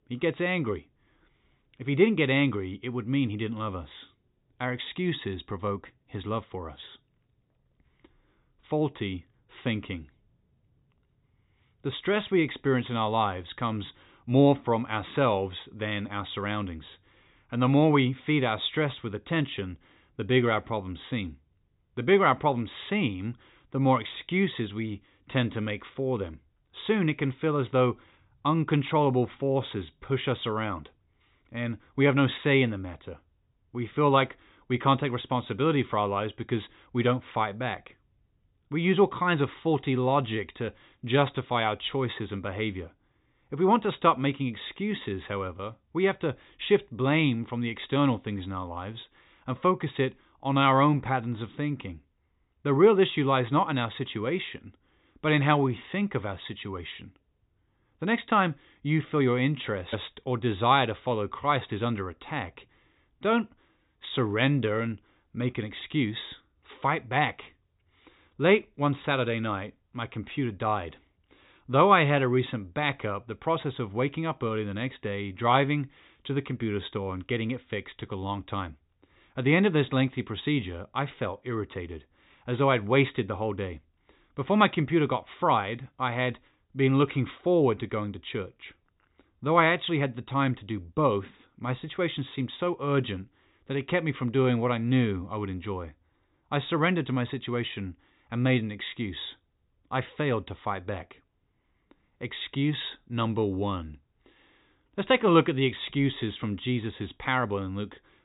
he gets angry. If he didn't get angry, it would mean he didn't love us. Our excuses provoke his love for us. Faulty Thinking The stress we experience in our lives comes more from ourselves than our surroundings, and the more we feed our stress with attention, the bigger our problems seem. The bigger our problems seem, the more excuses we Tend to make for them. Soon it can feel as though uncontrollable forces push us around and we have no say in the matter. We feel like we can't take responsibility for our lives because we don't fight back. We use all kinds of faulty logic to justify our choices and behavior. If we want to stop making excuses, however, we have to shift blame from the external things in our lives and focus it on our own patterns of thinking. The real issue lies not in our situation. But in how we think of our situation. The next time you feel your interest or desire to follow Christ is under attack, don't surrender and make an excuse, fight back. Late one Saturday night, my computer died. Though I had a recent backup, the process of waking up early the next day, driving to the computer store, and getting it fixed took a long time. At the end of this lengthy procedure, I felt irritated, as though I'd wasted the whole day before my computer got fried i had been looking forward to going to church. though i actually had the time to do both, my situation seemed so urgent that it kept me from doing what i knew i would enjoy. i surrendered to my situation and made an excuse. i failed to fight back. excuse number one. let's take a look at the excuses from jesus' parable in luke